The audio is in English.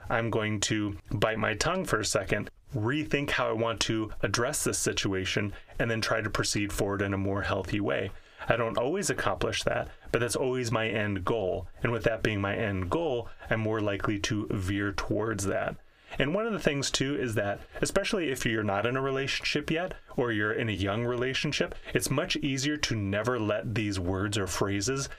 I'm going to bite my tongue for a second, rethink how I want to address this situation, and then try to proceed forward in a more healthy way. I don't always accomplish that, but that's always my end goal. And with that being my end goal, and more likely to veer towards that. And one of the things too is that especially if you're not in a relationship yet or you're in a young relationship, it's much easier to never let these words or phrases